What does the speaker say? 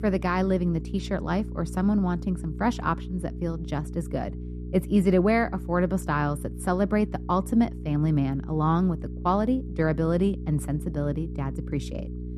for the guy living the t-shirt life or someone wanting some fresh options that feel just as good. It's easy to wear, affordable styles that celebrate the ultimate family man, along with the quality, durability, and sensibility dads appreciate.